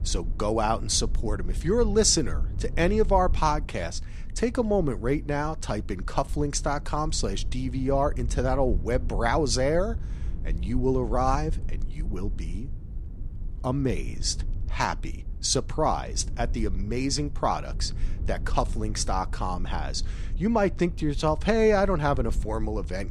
so go out and support them if you're a listener to any of our podcasts take a moment right now type in cufflinks.com slash dvr into that old web browser and you will arrive and you will be amazed Happy, surprised at the amazing products that cufflinks.com has. You might think to yourself, Hey, I don't have an informal event